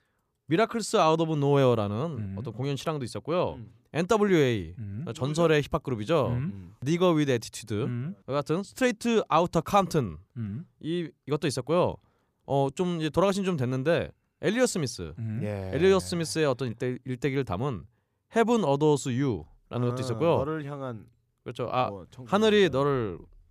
미라클스 아웃 오브 노웨어라는 음? 어떤 공연 실황도 있었고요 음. N.W.A. 음? 전설의 누구죠? 힙합 그룹이죠 니거 위드 에티튜드 같은 스트레이트 아웃터 카운튼 이것도 있었고요 어좀 돌아가신 좀 됐는데 엘리오 스미스 음? 예. 엘리오 스미스의 어떤 일대, 일대기를 담은 해븐 어 v 스 유라는 것도 있었고요. o u 향한 그렇죠. 아 어, 하늘이 어, 너를